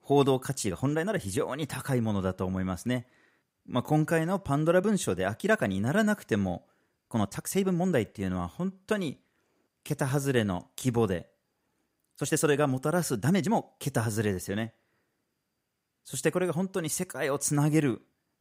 報道価値が本来なら非常に高いものだと思いますね、まあ、今回のパンドラ文書で明らかにならなくてもこのタクセイブ問題っていうのは本当に桁外れの規模でそしてそれがもたらすダメージも桁外れですよねそしてこれが本当に世界をつなげる